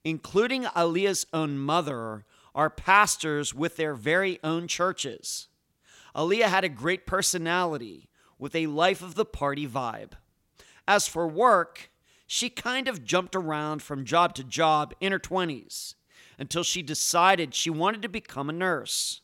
including Aaliyah's own mother, are pastors with their very own churches. Aaliyah had a great personality with a life of the party vibe. As for work, she kind of jumped around from job to job in her 20s until she decided she wanted to become a nurse.